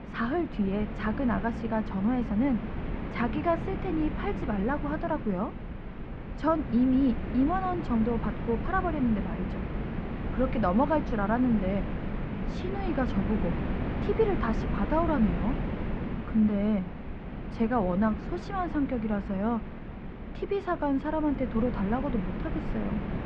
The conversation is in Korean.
사흘 뒤에 작은 아가씨가 전화해서는 자기가 쓸 테니 팔지 말라고 하더라고요. 전 이미 2만원 정도 받고 팔아버렸는데 말이죠. 그렇게 넘어갈 줄 알았는데, 신우이가 저보고 TV를 다시 받아오라네요. 근데, 제가 워낙 소심한 성격이라서요. TV 사간 사람한테 도로 달라고도 못하겠어요.